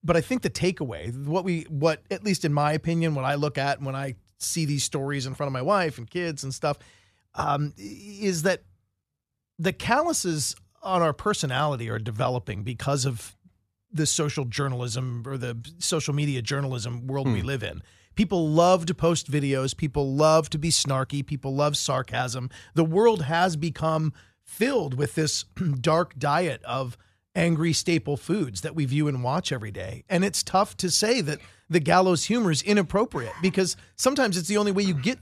but i think the takeaway what we what at least in my opinion when i look at when i see these stories in front of my wife and kids and stuff um, is that the calluses on our personality are developing because of the social journalism or the social media journalism world mm. we live in. People love to post videos. People love to be snarky. People love sarcasm. The world has become filled with this dark diet of angry staple foods that we view and watch every day. And it's tough to say that the gallows humor is inappropriate because sometimes it's the only way you get